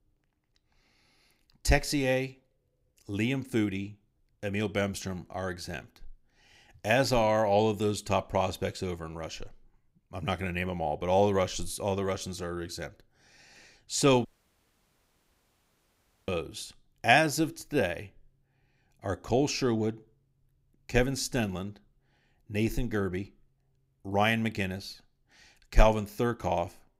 Texier, Liam foodie Emil Bemstrom are exempt. As are all of those top prospects over in Russia. I'm not going to name them all, but all the Russians, all the Russians are exempt. So exposed as of today are Cole Sherwood, Kevin Stenland, Nathan Gerby, Ryan McGinnis, Calvin Thurkoff,